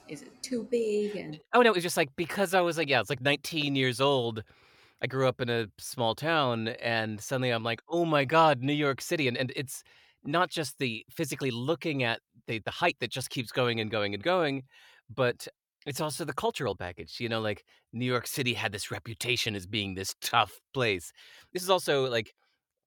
Is it too big? And... Oh no, it was just like because I was like, yeah, it's like 19 years old. I grew up in a small town, and suddenly I'm like, oh my god, New York City, and and it's not just the physically looking at the, the height that just keeps going and going and going. But it's also the cultural baggage, you know, like New York City had this reputation as being this tough place. This is also like